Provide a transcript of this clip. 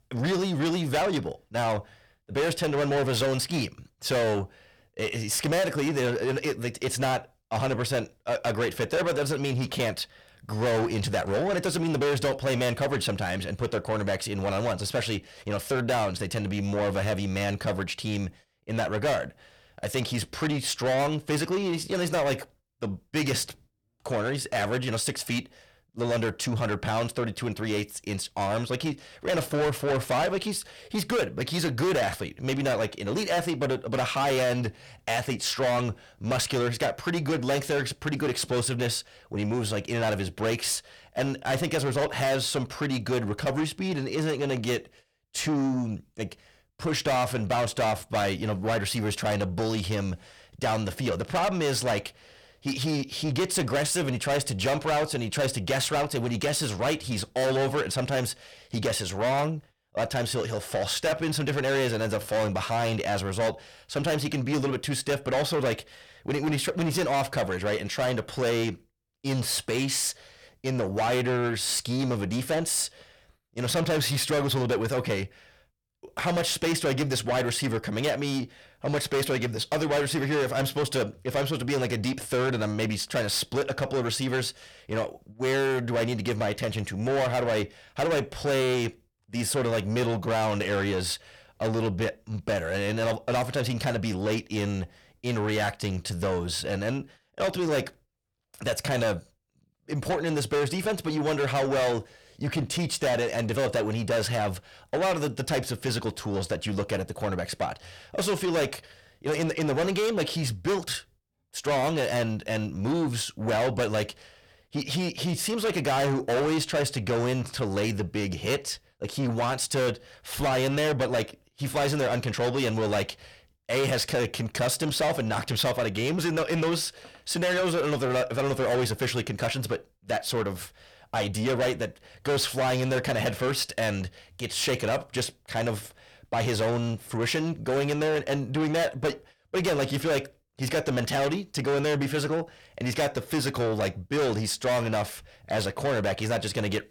really really valuable now the bears tend to run more of a zone scheme so schematically it's not 100% a great fit there but that doesn't mean he can't grow into that role and it doesn't mean the bears don't play man coverage sometimes and put their cornerbacks in one-on-ones especially you know third downs they tend to be more of a heavy man coverage team in that regard I think he's pretty strong physically. He's you know he's not like the biggest corner. He's average. You know six feet, a little under two hundred pounds, thirty two and three eighths inch arms. Like he ran a four four five. Like he's he's good. Like he's a good athlete. Maybe not like an elite athlete, but a, but a high end athlete. Strong, muscular. He's got pretty good length there. Pretty good explosiveness when he moves like in and out of his breaks. And I think as a result, has some pretty good recovery speed and isn't going to get too like. Pushed off and bounced off by you know wide receivers trying to bully him down the field. The problem is like he he he gets aggressive and he tries to jump routes and he tries to guess routes. And when he guesses right, he's all over. It. And sometimes he guesses wrong. A lot of times he'll he fall step in some different areas and ends up falling behind as a result. Sometimes he can be a little bit too stiff. But also like when he, when he when he's in off coverage right and trying to play in space in the wider scheme of a defense, you know sometimes he struggles a little bit with okay how much space do I give this wide receiver coming at me? How much space do I give this other wide receiver here? If I'm supposed to if I'm supposed to be in like a deep third and I'm maybe trying to split a couple of receivers, you know, where do I need to give my attention to more? How do I how do I play these sort of like middle ground areas a little bit better? And and and oftentimes he can kind of be late in in reacting to those. And and and ultimately like, that's kind of important in this Bears defense, but you wonder how well you can teach that and develop that when he does have a lot of the, the types of physical tools that you look at at the cornerback spot. I also feel like, you know, in the, in the running game, like he's built strong and and moves well, but like he he he seems like a guy who always tries to go in to lay the big hit. Like he wants to fly in there, but like he flies in there uncontrollably and will like a has kind of concussed himself and knocked himself out of games in those in those scenarios. I don't know if they're, I don't know if they're always officially concussions, but that sort of idea right that goes flying in there kind of headfirst and gets shaken up just kind of by his own fruition going in there and, and doing that. But but again, like you feel like he's got the mentality to go in there and be physical and he's got the physical like build. He's strong enough as a cornerback. He's not just gonna get